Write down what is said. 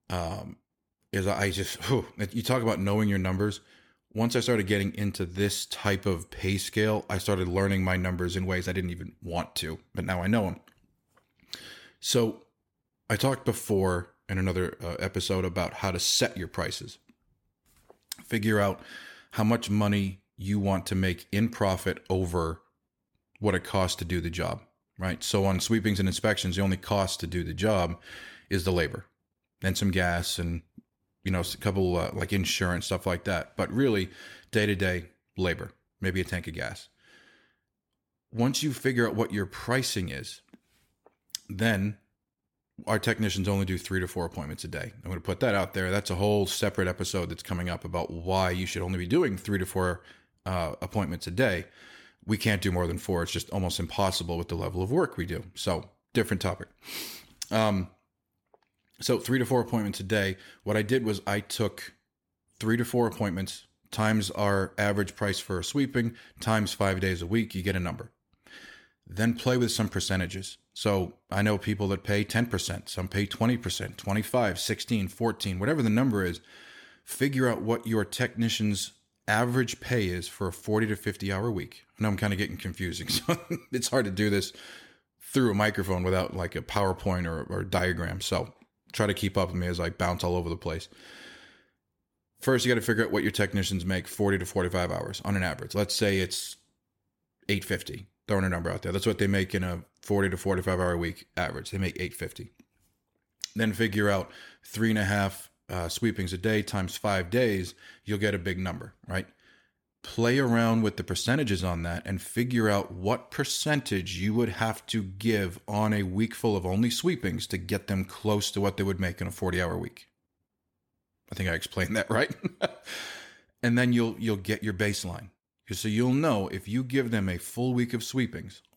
um, is I just, whew, you talk about knowing your numbers. Once I started getting into this type of pay scale, I started learning my numbers in ways I didn't even want to, but now I know them. So, I talked before in another episode about how to set your prices, figure out how much money you want to make in profit over what it costs to do the job. Right. So on sweepings and inspections, the only cost to do the job is the labor and some gas and, you know, a couple uh, like insurance stuff like that. But really, day to day labor, maybe a tank of gas. Once you figure out what your pricing is, then our technicians only do three to four appointments a day. I'm going to put that out there. That's a whole separate episode that's coming up about why you should only be doing three to four uh, appointments a day we can't do more than 4 it's just almost impossible with the level of work we do so different topic um so 3 to 4 appointments a day what i did was i took 3 to 4 appointments times our average price for a sweeping times 5 days a week you get a number then play with some percentages so i know people that pay 10% some pay 20% 25 16 14 whatever the number is figure out what your technicians average pay is for a 40 to 50 hour week i know i'm kind of getting confusing so it's hard to do this through a microphone without like a powerpoint or, or a diagram so try to keep up with me as i bounce all over the place first you got to figure out what your technicians make 40 to 45 hours on an average let's say it's 850 throwing a number out there that's what they make in a 40 to 45 hour a week average they make 850 then figure out three and a half uh, sweepings a day times five days you'll get a big number right play around with the percentages on that and figure out what percentage you would have to give on a week full of only sweepings to get them close to what they would make in a 40 hour week i think i explained that right and then you'll you'll get your baseline so you'll know if you give them a full week of sweepings